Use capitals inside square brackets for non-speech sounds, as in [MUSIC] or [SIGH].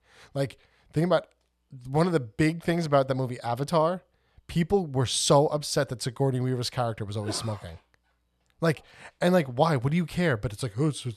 Like, think about one of the big things about that movie Avatar people were so upset that Sigourney Weaver's character was always [SIGHS] smoking. Like, and like, why? What do you care? But it's like, oh, it's,